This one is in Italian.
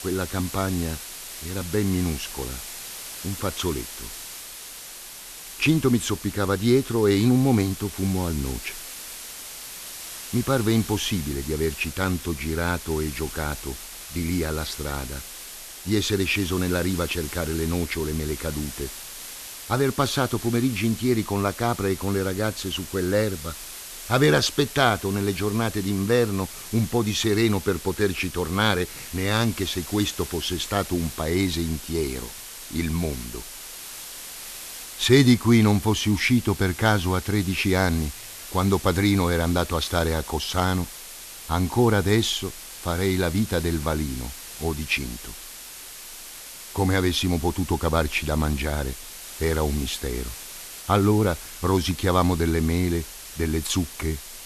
quella campagna era ben minuscola, un fazzoletto. Cinto mi zoppicava dietro e in un momento fumo al noce. Mi parve impossibile di averci tanto girato e giocato di lì alla strada, di essere sceso nella riva a cercare le noci o le mele cadute aver passato pomeriggi interi con la capra e con le ragazze su quell'erba, aver aspettato nelle giornate d'inverno un po di sereno per poterci tornare, neanche se questo fosse stato un paese intero, il mondo. Se di qui non fossi uscito per caso a tredici anni, quando Padrino era andato a stare a Cossano, ancora adesso farei la vita del Valino, o di Cinto. Come avessimo potuto cavarci da mangiare, era un mistero. Allora rosicchiavamo delle mele, delle zucche,